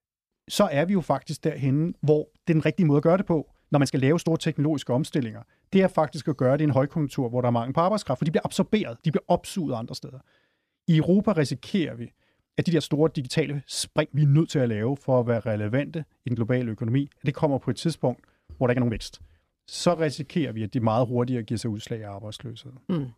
så er vi jo faktisk derhen, hvor den rigtige måde at gøre det på når man skal lave store teknologiske omstillinger, det er faktisk at gøre det i en højkonjunktur, hvor der er mangel på arbejdskraft, for de bliver absorberet, de bliver opsuget andre steder. I Europa risikerer vi, at de der store digitale spring, vi er nødt til at lave for at være relevante i den globale økonomi, at det kommer på et tidspunkt, hvor der ikke er nogen vækst så risikerer vi, at det meget at giver sig udslag i arbejdsløshed. Mm.